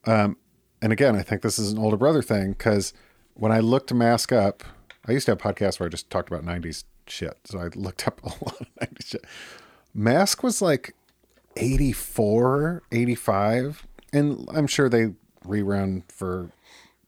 And again, I think this is an older brother thing because when I looked mask up, I used to have podcasts where I just talked about 90s shit. So I looked up a lot of 90s shit. Mask was like, 84 85 and i'm sure they rerun for